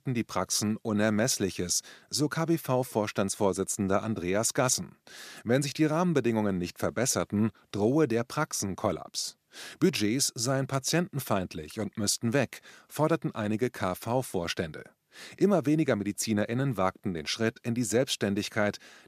die Praxen Unermessliches, so KBV Vorstandsvorsitzender Andreas Gassen. Wenn sich die Rahmenbedingungen nicht verbesserten, drohe der Praxenkollaps. Budgets seien patientenfeindlich und müssten weg, forderten einige KV Vorstände. Immer weniger MedizinerInnen wagten den Schritt in die Selbstständigkeit.